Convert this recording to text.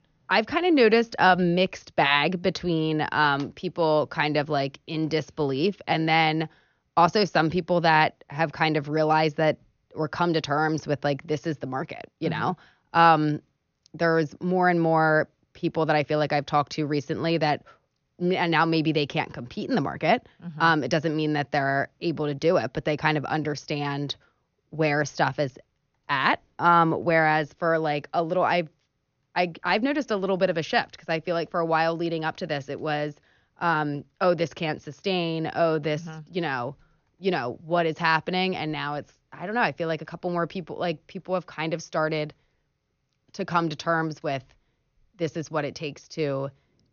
I've kind of noticed a mixed bag between um, people, kind of like in disbelief, and then also some people that have kind of realized that or come to terms with like this is the market. You mm-hmm. know, um, there's more and more people that I feel like I've talked to recently that and now maybe they can't compete in the market mm-hmm. um, it doesn't mean that they're able to do it but they kind of understand where stuff is at um, whereas for like a little i've I, i've noticed a little bit of a shift because i feel like for a while leading up to this it was um, oh this can't sustain oh this mm-hmm. you know you know what is happening and now it's i don't know i feel like a couple more people like people have kind of started to come to terms with this is what it takes to